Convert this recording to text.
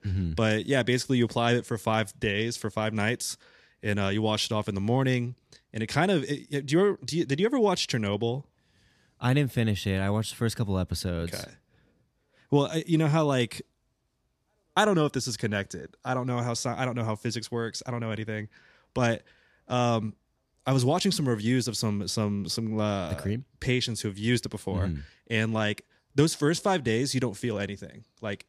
But yeah, basically you apply it for five days, for five nights. And uh, you wash it off in the morning, and it kind of. Do you? you, Did you ever watch Chernobyl? I didn't finish it. I watched the first couple episodes. Okay. Well, you know how like I don't know if this is connected. I don't know how I don't know how physics works. I don't know anything, but um, I was watching some reviews of some some some uh, patients who have used it before, Mm. and like. Those first five days, you don't feel anything. Like